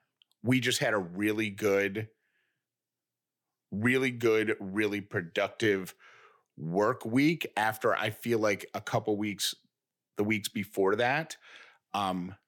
we just had a really good really good really productive work week after I feel like a couple weeks the weeks before that um